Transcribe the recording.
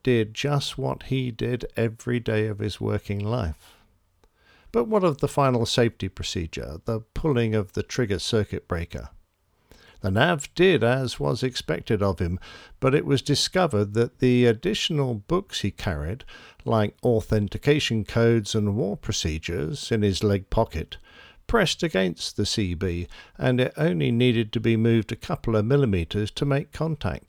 did just what he did every day of his working life. But what of the final safety procedure, the pulling of the trigger circuit breaker? The nav did as was expected of him, but it was discovered that the additional books he carried, like authentication codes and war procedures, in his leg pocket, pressed against the CB, and it only needed to be moved a couple of millimetres to make